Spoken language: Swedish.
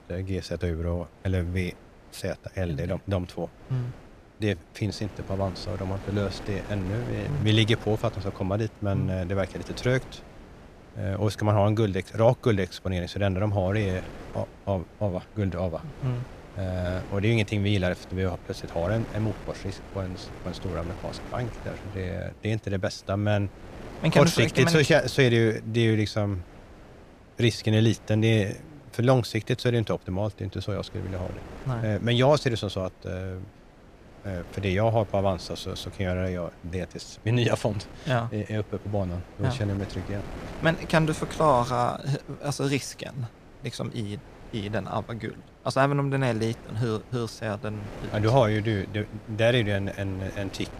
GZU, eller VZLD, mm. de de två. Mm. Det finns inte på Avanza och de har inte löst det ännu. Vi, mm. vi ligger på för att de ska komma dit, men mm. det verkar lite trögt. Och ska man ha en guld, rak guldexponering, så det enda de har är av, av, av, guld Ava. Mm. Uh, och Det är ju ingenting vi gillar, att vi har plötsligt har en, en motpartsrisk på, på en stor amerikansk bank. där så det, det är inte det bästa, men, men kortsiktigt man... så, så är det, ju, det är ju... liksom Risken är liten. Det är, för långsiktigt så är det inte optimalt. Det är inte så jag skulle vilja ha det. Uh, men jag ser det som så att uh, uh, för det jag har på Avanza, så, så kan jag göra det tills min nya fond ja. är, är uppe på banan. Då ja. känner jag mig trygg igen. Men kan du förklara alltså, risken liksom i i den AvaGuld. Alltså även om den är liten, hur, hur ser den ut? Ja, du har ju, du, du, där är det en, en, en